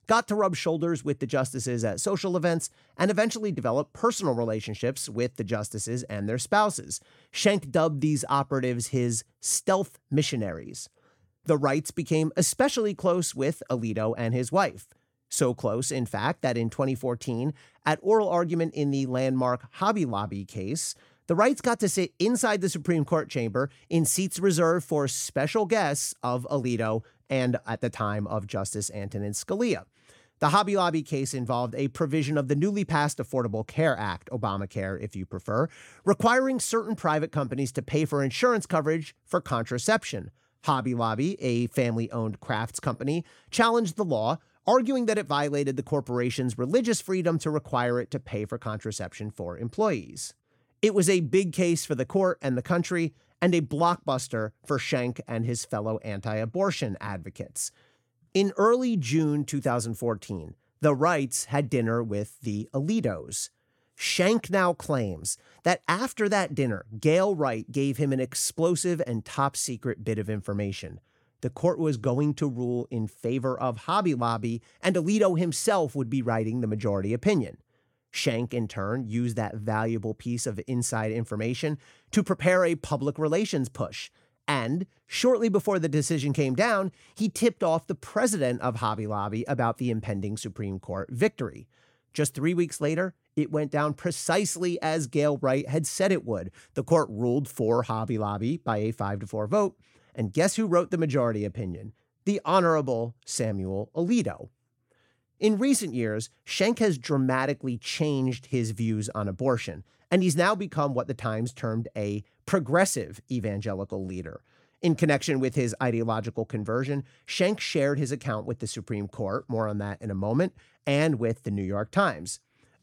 got to rub shoulders with the justices at social events, and eventually developed personal relationships with the justices and their spouses. Schenck dubbed these operatives his stealth missionaries. The Wrights became especially close with Alito and his wife. So close, in fact, that in 2014, at oral argument in the landmark Hobby Lobby case, the rights got to sit inside the Supreme Court chamber in seats reserved for special guests of Alito and, at the time, of Justice Antonin Scalia. The Hobby Lobby case involved a provision of the newly passed Affordable Care Act, Obamacare, if you prefer, requiring certain private companies to pay for insurance coverage for contraception. Hobby Lobby, a family owned crafts company, challenged the law, arguing that it violated the corporation's religious freedom to require it to pay for contraception for employees. It was a big case for the court and the country, and a blockbuster for Shank and his fellow anti abortion advocates. In early June 2014, the Wrights had dinner with the Alitos. Shank now claims that after that dinner, Gail Wright gave him an explosive and top secret bit of information. The court was going to rule in favor of Hobby Lobby, and Alito himself would be writing the majority opinion. Shank in turn used that valuable piece of inside information to prepare a public relations push, and shortly before the decision came down, he tipped off the president of Hobby Lobby about the impending Supreme Court victory. Just three weeks later, it went down precisely as Gail Wright had said it would. The court ruled for Hobby Lobby by a five-to-four vote, and guess who wrote the majority opinion? The Honorable Samuel Alito. In recent years, Schenck has dramatically changed his views on abortion, and he's now become what the Times termed a progressive evangelical leader. In connection with his ideological conversion, Schenck shared his account with the Supreme Court, more on that in a moment, and with the New York Times.